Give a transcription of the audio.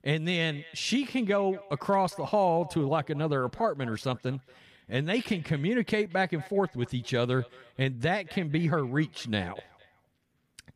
And then she can go across the hall to like another apartment or something. And they can communicate back and forth with each other. And that can be her reach now.